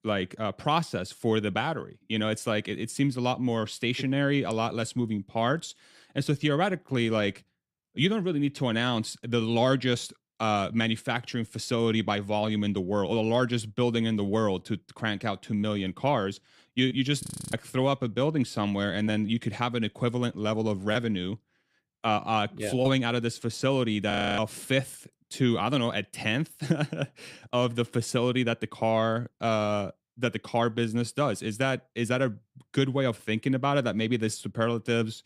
like uh, process for the battery. You know, it's like it, it seems a lot more stationary, a lot less moving parts. And so theoretically, like you don't really need to announce the largest uh, manufacturing facility by volume in the world or the largest building in the world to crank out two million cars. You you just like throw up a building somewhere, and then you could have an equivalent level of revenue uh, uh yeah. flowing out of this facility that's a fifth to i don't know a tenth of the facility that the car uh that the car business does is that is that a good way of thinking about it that maybe the superlatives